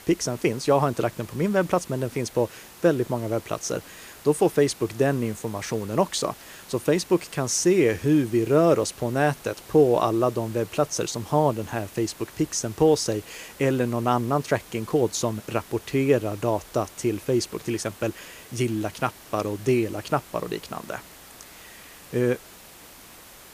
finns. Jag har inte lagt den på min webbplats, men den finns på väldigt många webbplatser. Då får Facebook den informationen också. Så Facebook kan se hur vi rör oss på nätet på alla de webbplatser som har den här Facebook-pixeln på sig. Eller någon annan trackingkod som rapporterar data till Facebook, till exempel gilla-knappar och dela-knappar och liknande.